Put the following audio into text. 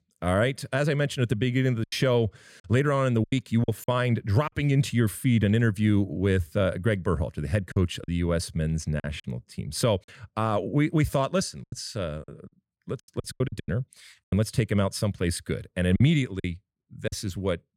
All right, as I mentioned at the beginning of the show, later on in the week, you will find dropping into your feed an interview with uh, Greg Berhalter, the head coach of the U.S. men's national team. So uh, we, we thought, listen, let's. Uh, let's, let's go to dinner and let's take him out someplace good. And immediately this is what